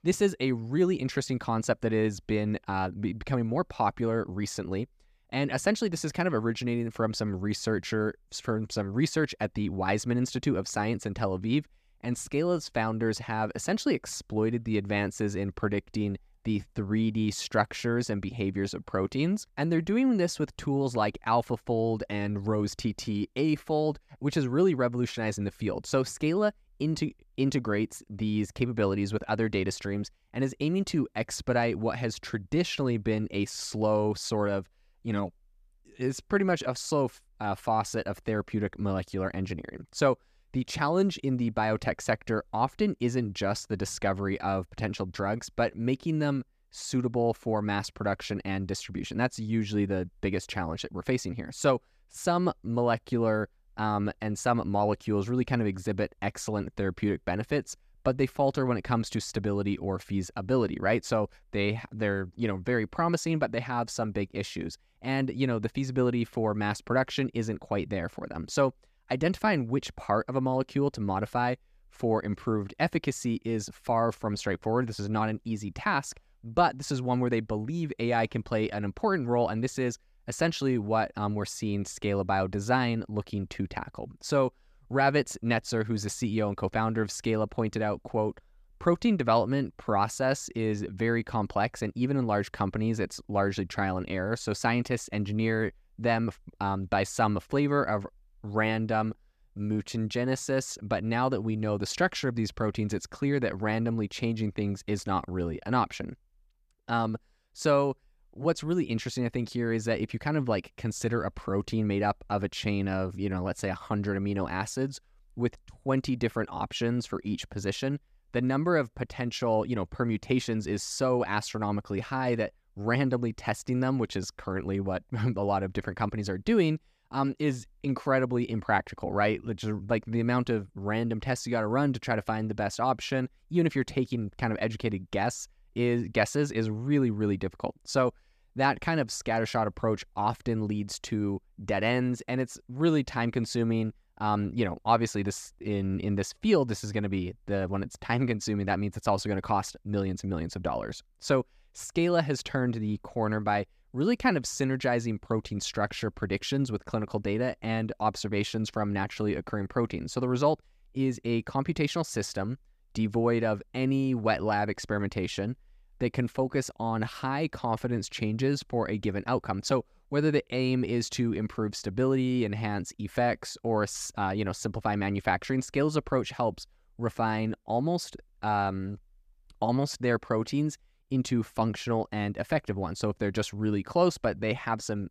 this is a really interesting concept that has been uh, becoming more popular recently. And essentially this is kind of originating from some researcher from some research at the Wiseman Institute of Science in Tel Aviv, and Scala's founders have essentially exploited the advances in predicting the 3d structures and behaviors of proteins and they're doing this with tools like alphafold and rose fold which is really revolutionizing the field so scala integ- integrates these capabilities with other data streams and is aiming to expedite what has traditionally been a slow sort of you know is pretty much a slow f- uh, faucet of therapeutic molecular engineering so the challenge in the biotech sector often isn't just the discovery of potential drugs, but making them suitable for mass production and distribution. That's usually the biggest challenge that we're facing here. So some molecular um, and some molecules really kind of exhibit excellent therapeutic benefits, but they falter when it comes to stability or feasibility, right? So they they're, you know, very promising, but they have some big issues. And, you know, the feasibility for mass production isn't quite there for them. So identifying which part of a molecule to modify for improved efficacy is far from straightforward. This is not an easy task, but this is one where they believe AI can play an important role. And this is essentially what um, we're seeing Scala Design looking to tackle. So Ravitz Netzer, who's the CEO and co-founder of Scala, pointed out, quote, protein development process is very complex. And even in large companies, it's largely trial and error. So scientists engineer them um, by some flavor of... Random mutagenesis. But now that we know the structure of these proteins, it's clear that randomly changing things is not really an option. Um, so, what's really interesting, I think, here is that if you kind of like consider a protein made up of a chain of, you know, let's say 100 amino acids with 20 different options for each position, the number of potential, you know, permutations is so astronomically high that randomly testing them, which is currently what a lot of different companies are doing. Um, is incredibly impractical, right? Like, like the amount of random tests you got to run to try to find the best option, even if you're taking kind of educated guess is guesses is really, really difficult. So that kind of scattershot approach often leads to dead ends. And it's really time consuming. Um, you know, obviously, this in, in this field, this is going to be the one it's time consuming, that means it's also going to cost millions and millions of dollars. So Scala has turned the corner by really kind of synergizing protein structure predictions with clinical data and observations from naturally occurring proteins so the result is a computational system devoid of any wet lab experimentation that can focus on high confidence changes for a given outcome so whether the aim is to improve stability enhance effects or uh, you know simplify manufacturing skills approach helps refine almost um, almost their proteins into functional and effective ones. So if they're just really close, but they have some,